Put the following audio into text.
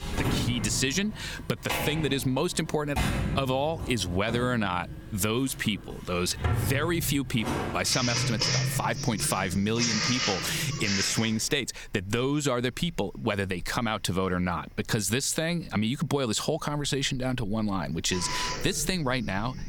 the key decision. But the thing that is most important of all is whether or not those people those very few people by some estimates about 5.5 million people in the swing states that those are the people whether they come out to vote or not because this thing i mean you could boil this whole conversation down to one line which is this thing right now